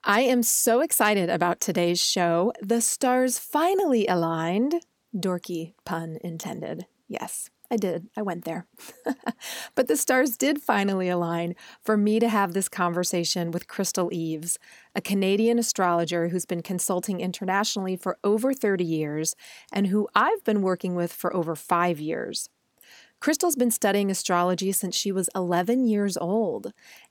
I am so excited about today's show. The stars finally aligned. Dorky pun intended. Yes. I did. I went there. but the stars did finally align for me to have this conversation with Crystal Eves, a Canadian astrologer who's been consulting internationally for over 30 years and who I've been working with for over five years. Crystal's been studying astrology since she was 11 years old,